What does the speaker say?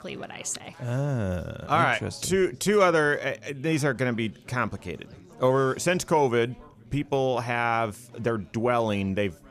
mm. what i say ah, All right. two, two other uh, these are going to be complicated over since covid people have their dwelling